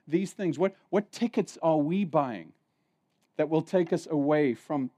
these things, what, what tickets are we buying? That will take us away from